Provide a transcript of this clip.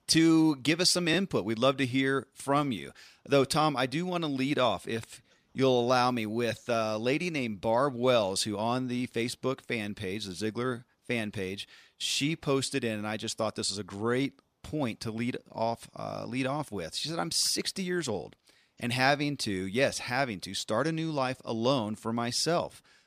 to give us some input. We'd love to hear from you. Though Tom, I do want to lead off if You'll allow me with a lady named Barb Wells, who on the Facebook fan page, the Ziggler fan page, she posted in, and I just thought this was a great point to lead off. Uh, lead off with, she said, "I'm 60 years old, and having to yes, having to start a new life alone for myself.